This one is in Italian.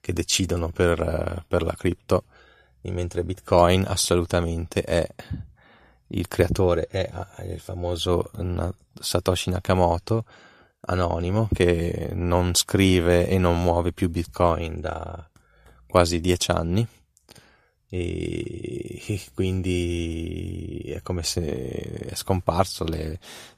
che decidono per, per la cripto, mentre Bitcoin assolutamente è il creatore, è il famoso Satoshi Nakamoto, anonimo, che non scrive e non muove più Bitcoin da quasi dieci anni. E quindi è come se è scomparso, le,